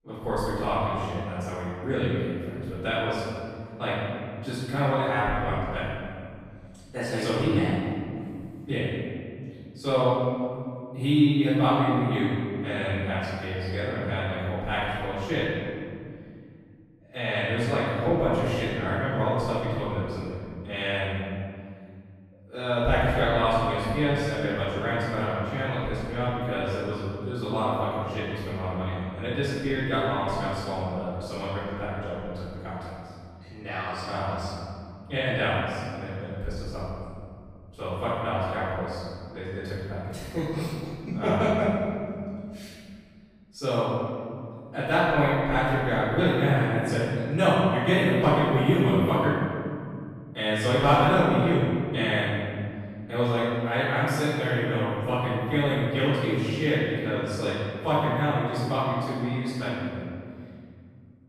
of course we talked and shit, and that's how we really became friends. But that was. Like just kind of what happened about the bat. That's how and you so met. Yeah. So he had bought me a Wii U and then had some games together and had like a whole package full of shit. And there was like a whole bunch of shit in there. I remember all the stuff he told me that was in there. And uh, the package got lost in USPS. I made a bunch of rants about it on my channel. It pissed me off because it was a it was a lot of fucking shit and he spent a lot of money on it. and it disappeared, got lost, got stolen, whatever. Someone ripped the package open and took the contents. In Dallas, no less. Uh, yeah, in Dallas. And it, and it pissed us off. So, fuck the Dallas Cowboys. They, they took the package. um, so, at that point, Patrick got really mad and said, No, you're getting a fucking Wii U, motherfucker. And so he bought another Wii U. And it was like, I, I'm sitting there, you know, fucking feeling guilty as shit because, like, fucking hell, you just bought me two Wii Us, technically.